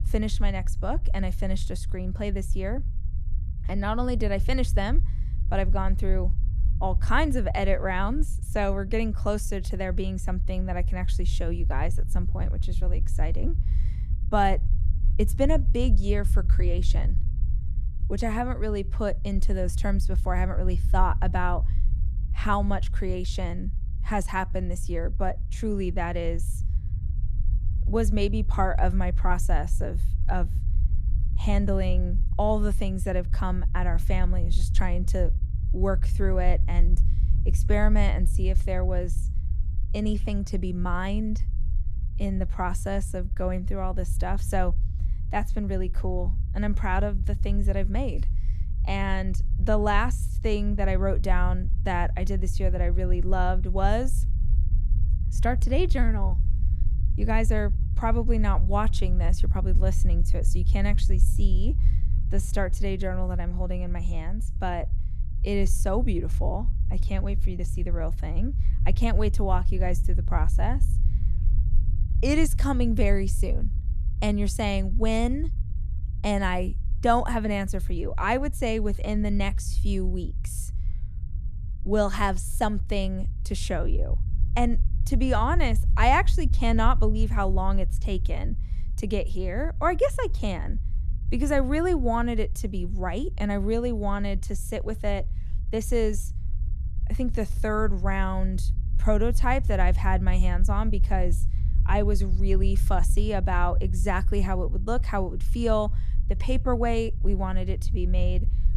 finished my next book and I finished a screenplay this year and not only did I finish them but I've gone through all kinds of edit rounds so we're getting closer to there being something that I can actually show you guys at some point which is really exciting but it's been a big year for creation which i haven't really put into those terms before i haven't really thought about how much creation has happened this year but truly that is was maybe part of my process of of handling all the things that have come at our families, just trying to work through it and experiment and see if there was anything to be mined in the process of going through all this stuff so that's been really cool. And I'm proud of the things that I've made. And the last thing that I wrote down that I did this year that I really loved was Start Today Journal. You guys are probably not watching this. You're probably listening to it. So you can't actually see the Start Today Journal that I'm holding in my hands, but it is so beautiful. I can't wait for you to see the real thing. I can't wait to walk you guys through the process. It is coming very soon. And you're saying when, and I don't have an answer for you. I would say within the next few weeks, we'll have something to show you. And to be honest, I actually cannot believe how long it's taken to get here. Or I guess I can, because I really wanted it to be right and I really wanted to sit with it. This is, I think, the third round prototype that I've had my hands on because. I was really fussy about exactly how it would look, how it would feel, the paperweight. We wanted it to be made